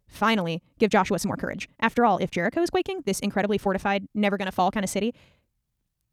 finally, give Joshua some more courage. After all, if Jericho is quaking, this incredibly fortified, never going to fall kind of city,